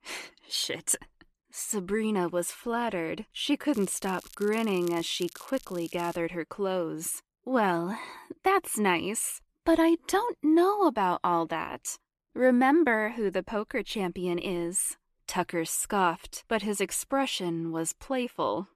Shit. Sabrina was flattered. She couldn't stop grinning as she quickly gathered her clothes. Well, that's nice, but I don't know about all that. Remember who the poker champion is. Tucker scoffed, but his expression was playful.